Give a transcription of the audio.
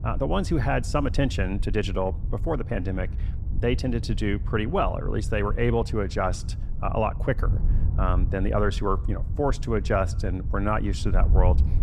Uh, the ones who had some attention to digital before the pandemic they tended to do pretty well or at least they were able to adjust uh, a lot quicker um, than the others who were you know, forced to adjust and were not used to that world